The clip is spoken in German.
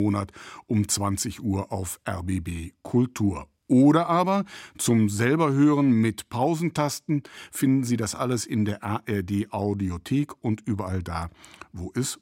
um 20 Uhr auf rbb-kultur oder aber zum selber hören mit pausentasten finden sie das alles in der ard audiothek und überall da wo es